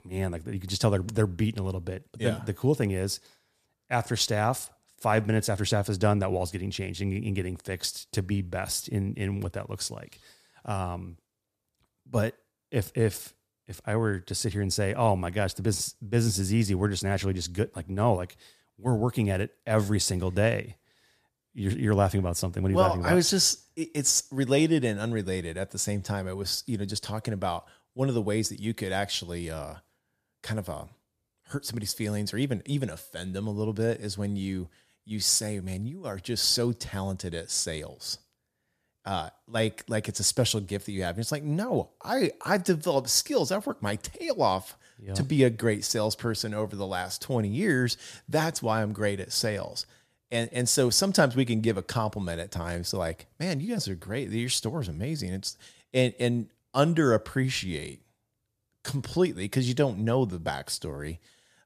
man, like you could just tell they're, they're beating a little bit. But yeah. the, the cool thing is, after staff, Five minutes after staff is done, that wall is getting changed and, and getting fixed to be best in in what that looks like. Um But if if if I were to sit here and say, oh my gosh, the business business is easy. We're just naturally just good. Like, no, like we're working at it every single day. You're, you're laughing about something. What are you well, laughing about? I was just it's related and unrelated at the same time. I was, you know, just talking about one of the ways that you could actually uh kind of uh hurt somebody's feelings or even even offend them a little bit is when you you say, man, you are just so talented at sales. Uh, like, like it's a special gift that you have. And it's like, no, I, I've developed skills. I've worked my tail off yeah. to be a great salesperson over the last twenty years. That's why I'm great at sales. And and so sometimes we can give a compliment at times. So like, man, you guys are great. Your store is amazing. It's and and underappreciate completely because you don't know the backstory